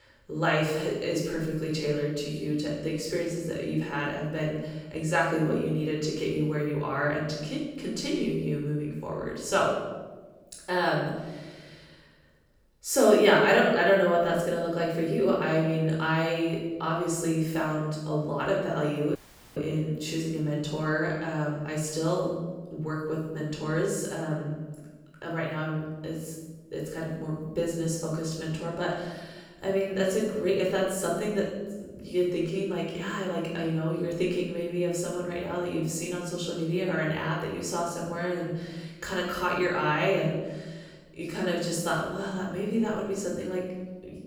life is perfectly tailored to you to the experiences that you've had have been exactly what you needed to get you where you are and to continue you moving forward so um so yeah i don't i don't know what that's gonna look like for you i mean i obviously found a lot of value in choosing a mentor um i still work with mentors um right now i'm it's it's kind of more business focused mentor but I mean that's a great if that's something that you're thinking like yeah like you know you're thinking maybe of someone right now that you've seen on social media or an ad that you saw somewhere and kind of caught your eye and you kind of just thought well that maybe that would be something like